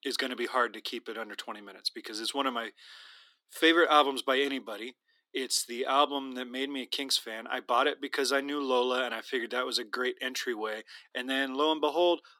is going to be hard to keep it under 20 minutes because it's one of my favorite albums by anybody it's the album that made me a kinks fan i bought it because i knew lola and i figured that was a great entryway and then lo and behold